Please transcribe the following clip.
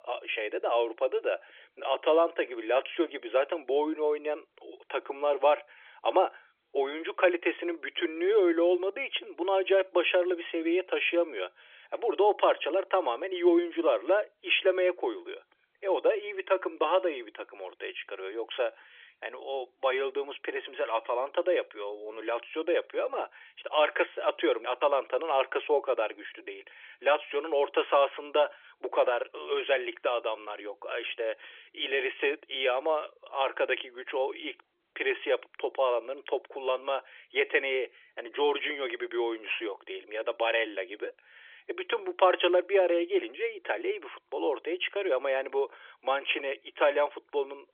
şeyde de Avrupa'da da Atalanta gibi Lazio gibi zaten bu oyunu oynayan o- takımlar var ama oyuncu kalitesinin bütünlüğü öyle olmadığı için bunu acayip başarılı bir seviyeye taşıyamıyor. Yani burada o parçalar tamamen iyi oyuncularla işlemeye koyuluyor. E o da iyi bir takım daha da iyi bir takım ortaya çıkarıyor. Yoksa yani o bayıldığımız presimsel Atalanta'da yapıyor onu Lazio'da yapıyor ama işte arkası atıyorum Atalanta'nın arkası o kadar güçlü değil Lazio'nun orta sahasında bu kadar özellikle adamlar yok İşte ilerisi iyi ama arkadaki güç o ilk presi yapıp topu alanların top kullanma yeteneği yani Jorginho gibi bir oyuncusu yok diyelim ya da Barella gibi. E bütün bu parçalar bir araya gelince İtalya iyi bir futbol ortaya çıkarıyor ama yani bu Mancini İtalyan futbolunun